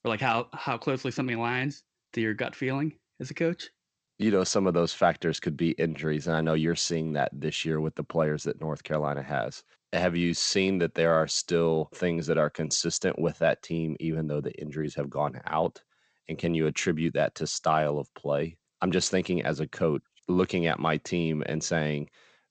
or like how how closely something aligns to your gut feeling as a coach. You know some of those factors could be injuries, and I know you're seeing that this year with the players that North Carolina has have you seen that there are still things that are consistent with that team even though the injuries have gone out and can you attribute that to style of play i'm just thinking as a coach looking at my team and saying